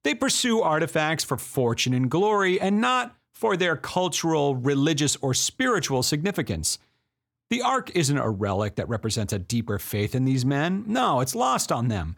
They pursue artifacts for fortune and glory and not for their cultural, religious, or spiritual significance. The Ark isn't a relic that represents a deeper faith in these men. No, it's lost on them.